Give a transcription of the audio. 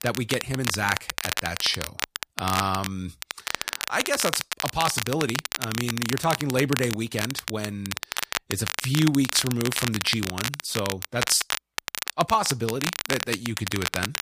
that we get him and Zach at that show. Um, I guess that's a possibility. I mean, you're talking Labor Day weekend when it's a few weeks removed from the G1. So that's a possibility that, that you could do it then.